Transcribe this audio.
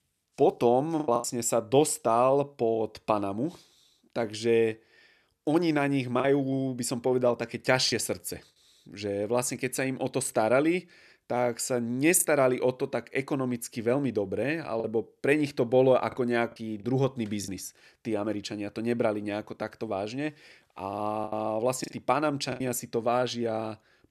potom vlastne sa dostal pod Panamu, takže oni na nich majú, by som povedal, také ťažšie srdce. Že vlastne keď sa im o to starali, tak sa nestarali o to tak ekonomicky veľmi dobre, alebo pre nich to bolo ako nejaký druhotný biznis. Tí Američania to nebrali nejako takto vážne a vlastne tí Panamčania si to vážia